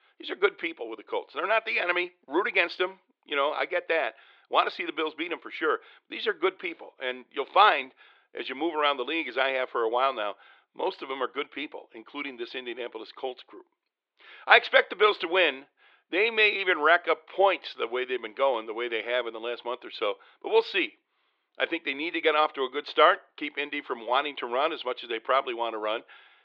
These are good people with the Colts. They're not the enemy. Root against them. You know, I get that. Want to see the Bills beat them for sure. These are good people and you'll find. As you move around the league, as I have for a while now, most of them are good people, including this Indianapolis Colts group. I expect the Bills to win. They may even rack up points the way they've been going, the way they have in the last month or so, but we'll see. I think they need to get off to a good start, keep Indy from wanting to run as much as they probably want to run.